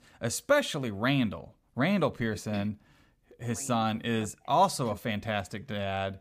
especially Randall, Randall Pearson, his son, is also a fantastic dad.